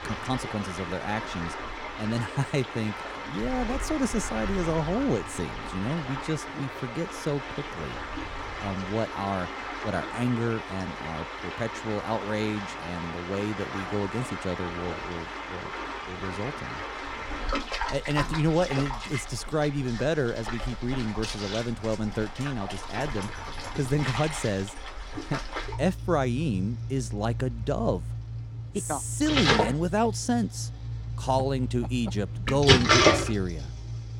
consequences of their actions. And then I think, yeah, that sort of society as a whole, it seems, you know. We just we forget so quickly um, what our what our anger and our perpetual outrage and the way that we go against each other will will will, will result in. And if, you know what? And it, it's described even better as we keep reading verses 11, 12, and 13. I'll just add them. Because then God says Ephraim is like a dove, it's not- silly and without sense, calling to Egypt, going to Assyria.